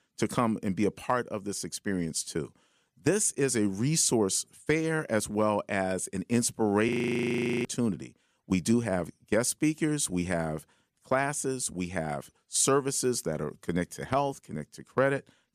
To come and be a part of this experience too. This is a resource fair as well as an inspirational opportunity. We do have guest speakers, we have classes, we have services that are connected to health, connect to credit,